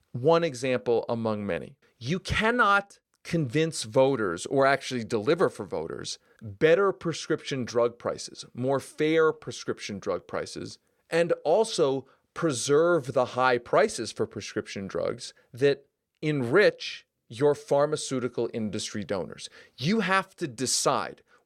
One example among many. You cannot convince voters or actually deliver for voters better prescription drug prices, more fair prescription drug prices, and also preserve the high prices for prescription drugs that enrich your pharmaceutical industry donors. You have to decide